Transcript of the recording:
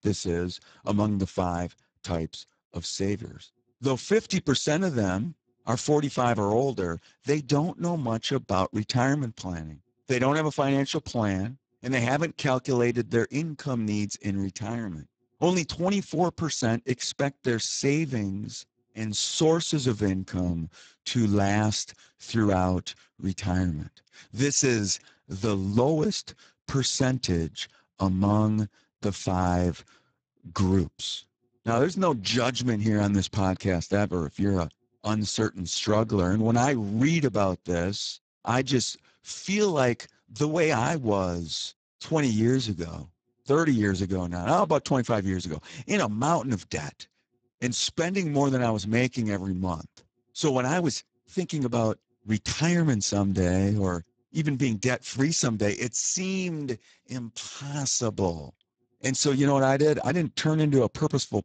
this is among the five types of savers. Though 50% of them are 45 or older, they don't know much about retirement planning. They don't have a financial plan and they haven't calculated their income needs in retirement. Only 24% expect their savings and sources of income to last throughout retirement this is the lowest percentage among the five groups. now there's no judgment here on this podcast ever if you're a uncertain struggler and when i read about this i just feel like the way i was 20 years ago 30 years ago now now oh, about 25 years ago in a mountain of debt. And spending more than I was making every month. So when I was thinking about retirement someday or even being debt free someday, it seemed impossible. And so, you know what I did? I didn't turn into a purposeful